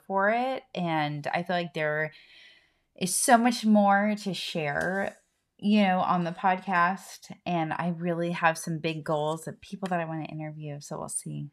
for it. And I feel like there is so much more to share, you know, on the podcast. And I really have some big goals of people that I want to interview. So we'll see